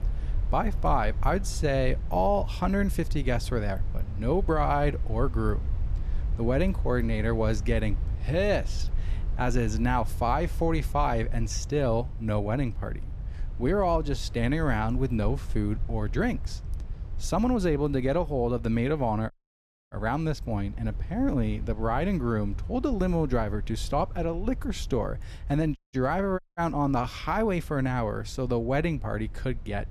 by five i'd say all 150 guests were there but no bride or groom the wedding coordinator was getting pissed as it is now 545 and still no wedding party we we're all just standing around with no food or drinks someone was able to get a hold of the maid of honor around this point and apparently the bride and groom told the limo driver to stop at a liquor store and then drive around on the highway for an hour so the wedding party could get